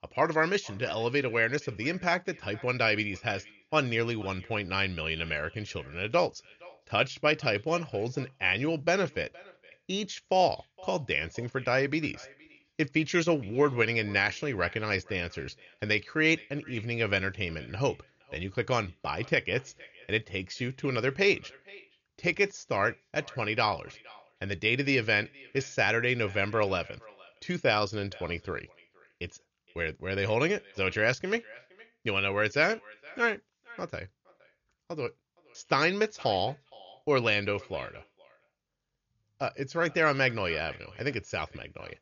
A part of our mission to elevate awareness of the impact that type 1 diabetes has on nearly 1.9 million American children and adults touched by type 1 holds an annual benefit each fall called Dancing for Diabetes. It features award-winning and nationally recognized dancers and they create an evening of entertainment and hope. Then you click on buy tickets and it takes you to another page. Tickets start at $20 and the date of the event is Saturday, November 11th, 2023. It's where, where are they holding it? is that what you're asking me? you want to know where it's at? all right, i'll tell you. i'll do it. steinmetz hall, orlando, florida. Uh, it's right there on magnolia avenue. i think it's south magnolia.